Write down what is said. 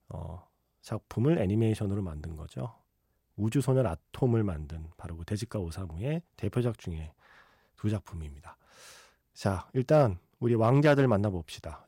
작품을 애니메이션으로 만든 거죠. 우주 소년 아톰을 만든 바로 그 데즈카 오사무의 대표작 중에 두 작품입니다. 자, 일단, 우리 왕자들 만나봅시다.